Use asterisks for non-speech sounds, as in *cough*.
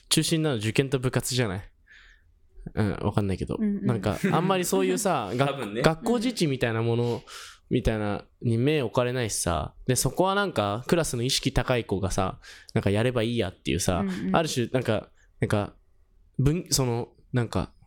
中心なの受験と部活じゃないうん、分かんないけど、うんうん、なんかあんまりそういうさ *laughs* 学,多分、ね、学校自治みたいなものみたいなに目を置かれないしさでそこはなんかクラスの意識高い子がさなんかやればいいやっていうさ、うんうんうん、ある種なんかなんか,分そのなんか